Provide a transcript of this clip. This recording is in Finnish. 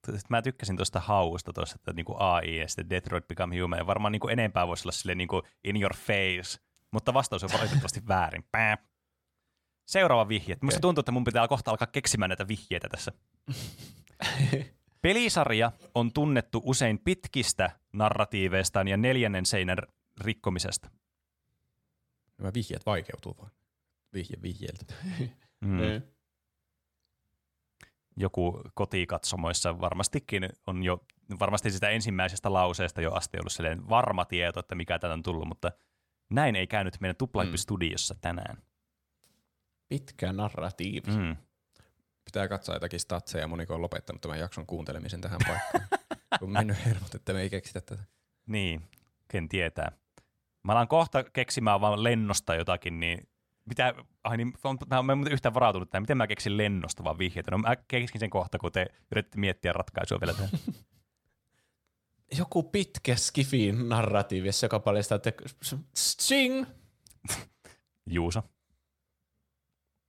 Mä tykkäsin tuosta hausta, tosta, että niinku AI ja Detroit Become Human. Ja varmaan niinku enempää voisi olla sille niinku in your face. Mutta vastaus on valitettavasti väärin. Pää, Seuraava vihje. Minusta tuntuu, että minun pitää kohta alkaa keksimään näitä vihjeitä tässä. Pelisarja on tunnettu usein pitkistä narratiiveistaan ja neljännen seinän rikkomisesta. Nämä vihjeet vaikeutuu vaan Vihje vihjeiltä. Hmm. Joku kotikatsomoissa varmastikin on jo varmasti sitä ensimmäisestä lauseesta jo asti ollut varma tieto, että mikä tämän on tullut, mutta näin ei käynyt meidän studioissa tänään pitkä narratiivi. Mm. Pitää katsoa jotakin statseja, moni on lopettanut tämän jakson kuuntelemisen tähän paikkaan. Kun mennyt hermot, että me ei keksitä tätä. Niin, ken tietää. Mä laan kohta keksimään vaan lennosta jotakin, niin mitä, ai niin, mä en yhtään varautunut tähän. miten mä keksin lennosta vaan vihjeitä. No mä keksin sen kohta, kun te yritätte miettiä ratkaisua vielä tähän. Joku pitkä skifin narratiivissa, joka paljastaa, sting! Juusa.